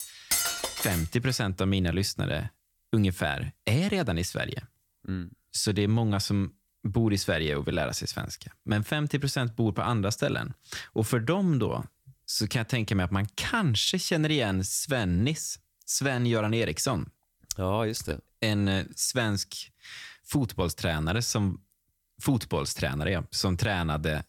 50% av mina lyssnare ungefär är redan i Sverige. Mm. Så det är många som bor i Sverige och vill lära sig svenska. Men 50 bor på andra ställen. Och För dem då- så kan jag tänka mig att man kanske känner igen Svennis. Sven-Göran Eriksson. Ja, just det. En eh, svensk fotbollstränare som fotbollstränare, ja, Som tränade